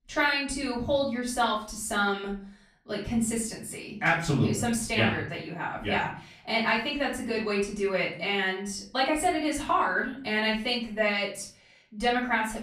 Trying to hold yourself to some like consistency, absolutely, some standard yeah. that you have. Yeah. yeah, and I think that's a good way to do it. And like I said, it is hard, and I think that democrats